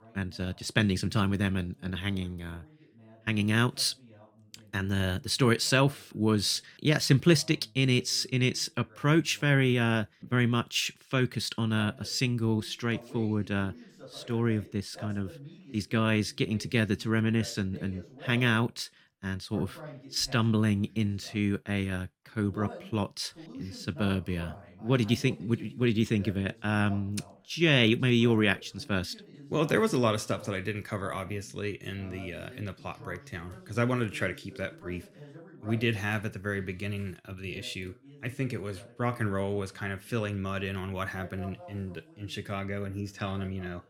and uh, just spending some time with them and, and hanging uh hanging out and the the story itself was yeah simplistic in its in its approach very uh very much focused on a a single straightforward uh, story of this kind of these guys getting together to reminisce and, and hang out and sort of stumbling into a uh, cobra plot in suburbia. What did you think what, what did you think of it? Um, Jay, maybe your reactions first. Well, there was a lot of stuff that I didn't cover obviously in the uh, in the plot breakdown cuz I wanted to try to keep that brief. We did have at the very beginning of the issue, I think it was Rock and Roll was kind of filling mud in on what happened in in, in Chicago and he's telling them, you know,